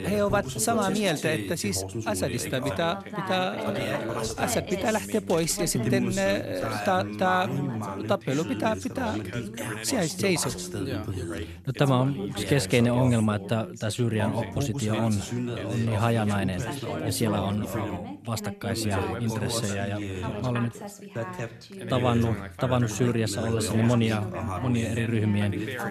he ovat samaa mieltä, että siis Asadista pitää, pitää, Asad pitää lähteä pois ja hmm. sitten äh, tämä ta, ta, tappelu pitää, pitää seisoa. Jukka. No, tämä on yksi keskeinen ongelma, että tämä Syyrian oppositio on, on niin hajanainen ja siellä on vastakkaisia intressejä. Ja mä, mä olen nyt tavannut, tavannut Syyriassa ollessa niin monia, monia eri ryhmien